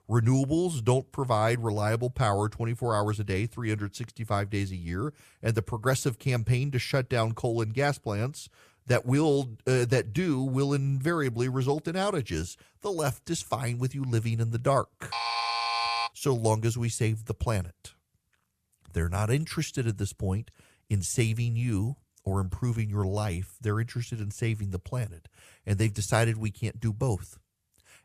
Renewables don't provide reliable power 24 hours a day, 365 days a year, and the progressive campaign to shut down coal and gas plants that will uh, that do will invariably result in outages. The left is fine with you living in the dark so long as we save the planet. They're not interested at this point in saving you. Or improving your life, they're interested in saving the planet, and they've decided we can't do both.